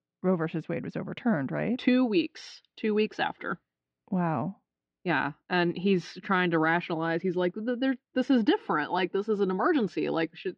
Roe versus wade was overturned right two weeks two weeks after wow yeah and he's trying to rationalize he's like this is different like this is an emergency like should...